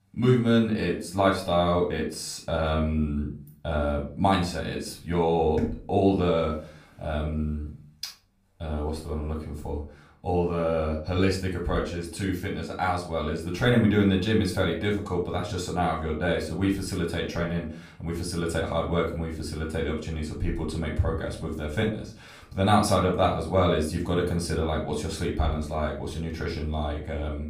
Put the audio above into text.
movement, it's lifestyle, it's um uh mindset, it's your all the um, uh what's the one I'm looking for? all the holistic approaches to fitness as well is the training we do in the gym is fairly difficult but that's just an hour of your day so we facilitate training and we facilitate hard work and we facilitate the opportunities for people to make progress with their fitness but then outside of that as well is you've got to consider like what's your sleep patterns like what's your nutrition like um,